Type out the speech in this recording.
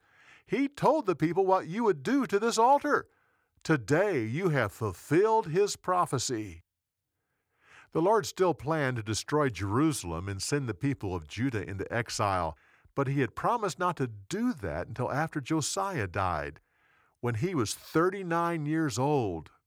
He told the people what you would do to this altar. Today you have fulfilled his prophecy. The Lord still planned to destroy Jerusalem and send the people of Judah into exile, but he had promised not to do that until after Josiah died, when he was thirty nine years old.